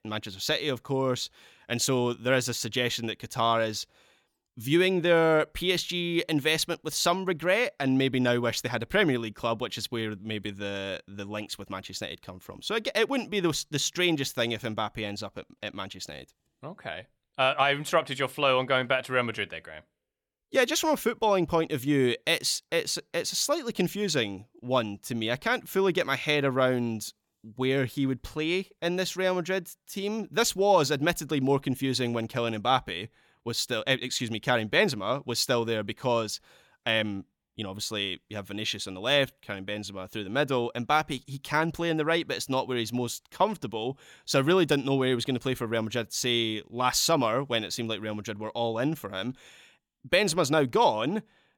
Manchester Manchester City, of course. And so there is a suggestion that Qatar is viewing their PSG investment with some regret and maybe now wish they had a Premier League club, which is where maybe the the links with Manchester United come from. So it, it wouldn't be the, the strangest thing if Mbappe ends up at, at Manchester United. Okay. Uh, I interrupted your flow on going back to Real Madrid there, Graham. Yeah, just from a footballing point of view, it's it's it's a slightly confusing one to me. I can't fully get my head around where he would play in this Real Madrid team. This was admittedly more confusing when Kylian Mbappe was still, excuse me, Karim Benzema was still there because. um you know, obviously, you have Vinicius on the left carrying Benzema through the middle. Mbappe, he can play in the right, but it's not where he's most comfortable. So I really didn't know where he was going to play for Real Madrid, say, last summer when it seemed like Real Madrid were all in for him. Benzema's now gone,